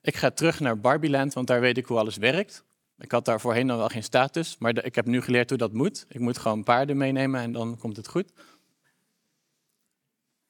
ik ga terug naar Barbieland, want daar weet ik hoe alles werkt. Ik had daar voorheen nog wel geen status, maar de, ik heb nu geleerd hoe dat moet. Ik moet gewoon paarden meenemen en dan komt het goed.